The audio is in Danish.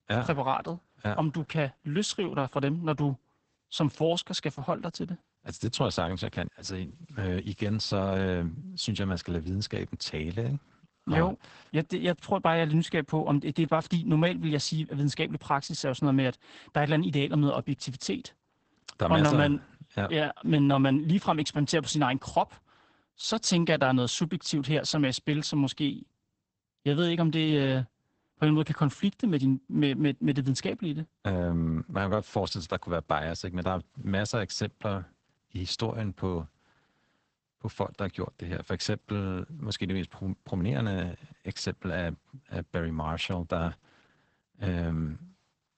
ja. præparatet, ja. om du kan løsrive dig fra dem, når du som forsker skal forholde dig til det. Altså, det tror jeg sagtens, jeg kan. Altså, øh, igen, så øh, synes jeg, at man skal lade videnskaben tale, ikke? Og... Jo, jeg, det, jeg, tror bare, jeg er lidt nysgerrig på, om det, det, er bare fordi, normalt vil jeg sige, at videnskabelig praksis er jo sådan noget med, at der er et eller andet ideal om noget objektivitet. Der er og masser, når man, ja. ja. Men når man ligefrem eksperimenterer på sin egen krop, så tænker jeg, at der er noget subjektivt her, som er i spil, som måske, jeg ved ikke, om det øh, på en eller anden måde kan konflikte med, din, med, med, med det videnskabelige i det. Øhm, man kan godt forestille sig, at der kunne være bias, ikke? men der er masser af eksempler, i historien på, på folk, der har gjort det her. For eksempel måske det mest prominerende eksempel af, af Barry Marshall, der øhm,